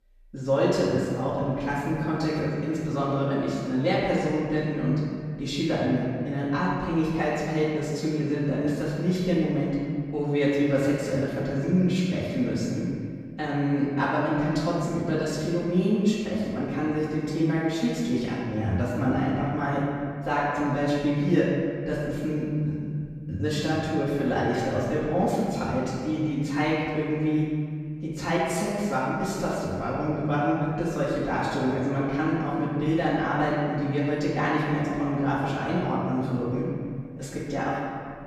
sollte es auch im Klassenkontext, also insbesondere, wenn ich eine Lehrperson bin und die Schüler in, in einem Abhängigkeitsverhältnis zu mir sind, dann ist das nicht der Moment, wo wir jetzt über sexuelle Fantasien sprechen müssen. Ähm, aber man kann trotzdem über das Phänomen sprechen. Man kann sich dem Thema geschichtlich annähern, dass man einfach mal sagt, zum Beispiel hier, das ist ein, eine Statue vielleicht aus der Bronzezeit, die, die zeigt irgendwie. Die zeigt Sex. Warum ist das so? Warum, warum gibt es solche Darstellungen? Also man kann auch mit Bildern arbeiten, die wir heute gar nicht mehr als pornografisch einordnen würden. Es gibt ja auch